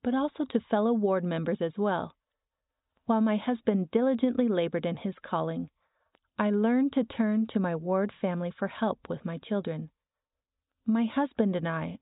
but also to fellow ward members as well. While my husband diligently labored in his calling, I learned to turn to my ward family for help with my children. My husband and I